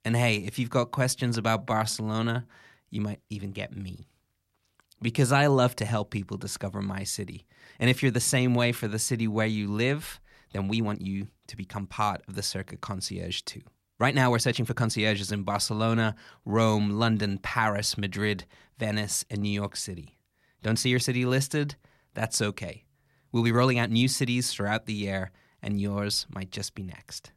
And hey, if you've got questions about Barcelona, you might even get me. Because I love to help people discover my city. And if you're the same way for the city where you live, then we want you to become part of the Circuit Concierge too. Right now, we're searching for concierges in Barcelona, Rome, London, Paris, Madrid, Venice, and New York City. Don't see your city listed? That's okay. We'll be rolling out new cities throughout the year, and yours might just be next.